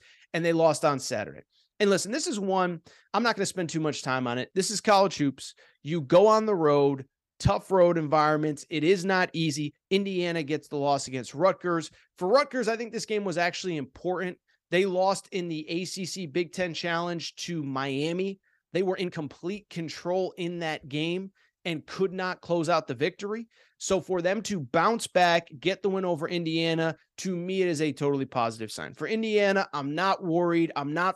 and they lost on Saturday. And listen, this is one, I'm not going to spend too much time on it. This is college hoops. You go on the road, tough road environments. It is not easy. Indiana gets the loss against Rutgers. For Rutgers, I think this game was actually important. They lost in the ACC Big Ten Challenge to Miami. They were in complete control in that game and could not close out the victory. So, for them to bounce back, get the win over Indiana, to me, it is a totally positive sign. For Indiana, I'm not worried. I'm not